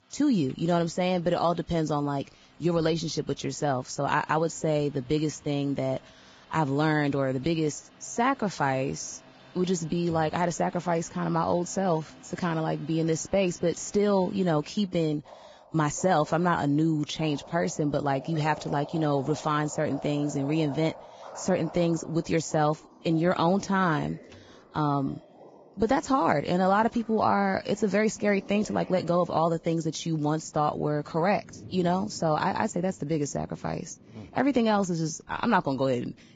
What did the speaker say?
to you. You know what I'm saying? But it all depends on like your relationship with yourself. So I I would say the biggest thing that I've learned or the biggest sacrifice would just be like, I had to sacrifice kind of my old self to kind of like be in this space, but still, you know, keeping myself i'm not a new changed person but like you have to like you know refine certain things and reinvent certain things with yourself in your own time um but that's hard, and a lot of people are. It's a very scary thing to like let go of all the things that you once thought were correct, you know. So I, I say that's the biggest sacrifice. Mm. Everything else is just. I'm not gonna go ahead